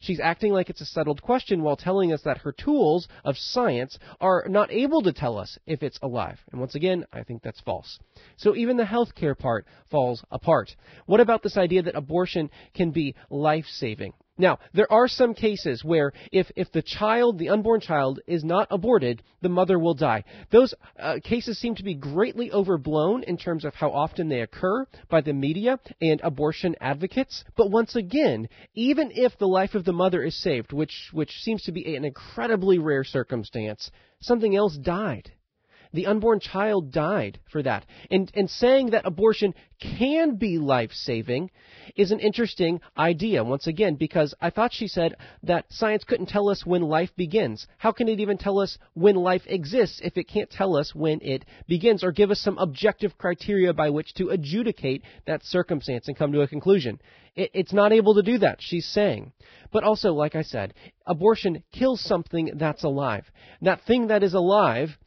She's acting like it's a settled question while telling us that her tools of science are not able to tell us if it's alive. And once again, I think that's false. So, even the healthcare part falls apart. What about this idea that abortion can be life saving? Now, there are some cases where, if, if the child, the unborn child, is not aborted, the mother will die. Those uh, cases seem to be greatly overblown in terms of how often they occur by the media and abortion advocates. But once again, even if the life of the mother is saved, which, which seems to be an incredibly rare circumstance, something else died. The unborn child died for that, and and saying that abortion can be life-saving, is an interesting idea. Once again, because I thought she said that science couldn't tell us when life begins. How can it even tell us when life exists if it can't tell us when it begins or give us some objective criteria by which to adjudicate that circumstance and come to a conclusion? It, it's not able to do that. She's saying, but also, like I said, abortion kills something that's alive. That thing that is alive